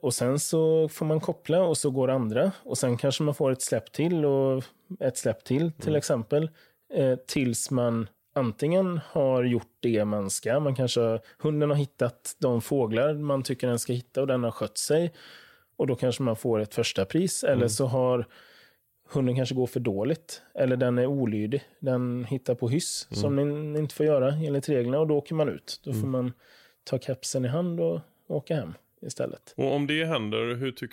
Och sen så får man koppla och så går andra. Och sen kanske man får ett släpp till. Och ett släpp till mm. till exempel. Eh, tills man antingen har gjort det man ska. Man kanske, hunden har hittat de fåglar man tycker den ska hitta. Och den har skött sig. Och då kanske man får ett första pris. Eller mm. så har hunden kanske gått för dåligt. Eller den är olydig. Den hittar på hyss mm. som den inte får göra enligt reglerna. Och då kan man ut. Då får man... Ta kepsen i hand och åka hem istället. Och om det händer, hur